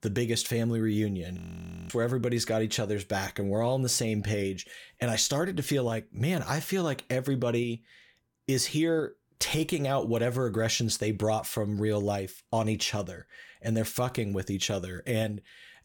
the biggest family reunion place where everybody's got each other's back and we're all on the same page. And I started to feel like, man, I feel like everybody is here taking out whatever aggressions they brought from real life on each other and they're fucking with each other. And,